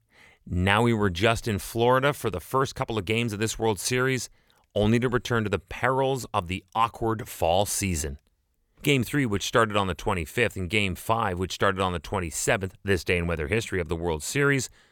Now we were just in Florida for the first couple of games of this World Series, only to return to the perils of the awkward fall season. Game 3, which started on the 25th, and Game 5, which started on the 27th, this day in weather history of the World Series,